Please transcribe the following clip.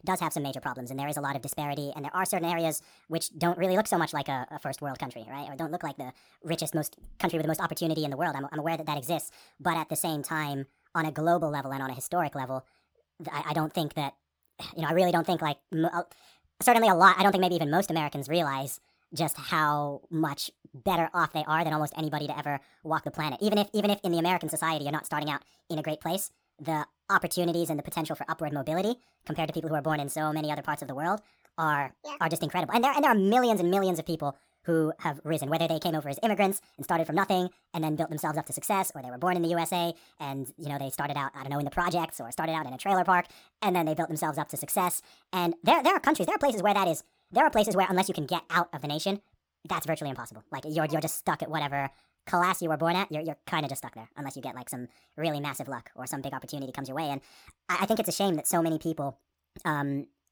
does have some major problems, and there is a lot of disparity. And there are certain areas which don't really look so much like a, a first world country, right? Or don't look like the richest, most country with the most opportunity in the world. I'm, I'm aware that that exists. But at the same time, on a global level and on a historic level, I, I don't think that you know i really don't think like certainly a lot i don't think maybe even most americans realize just how much better off they are than almost anybody to ever walk the planet even if even if in the american society you're not starting out in a great place the opportunities and the potential for upward mobility compared to people who are born in so many other parts of the world are yeah. are just incredible and there and there are millions and millions of people who have risen whether they came over as immigrants and started from nothing and then built themselves up to success or they were born in the USA and you know they started out I don't know in the projects or started out in a trailer park and then they built themselves up to success and there there are countries there are places where that is there are places where unless you can get out of the nation that's virtually impossible like you're you're just stuck at whatever Class you were born at, you're you're kind of just stuck there unless you get like some really massive luck or some big opportunity comes your way. And I, I think it's a shame that so many people, um,